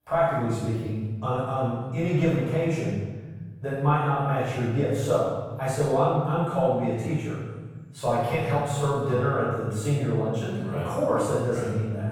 practically speaking, on, on any given occasion that might not match your gift. So I say, well, I'm, I'm called to be a teacher. So, I can't help serve dinner at the senior luncheon? Right. Of course, that doesn't right. mean